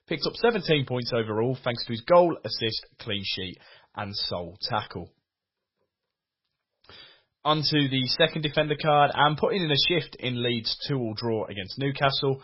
picked up 17 points overall thanks to his goal, assist, clean sheet, and sole tackle. On to the second defender card and putting in a shift in Leeds' two all draw against Newcastle,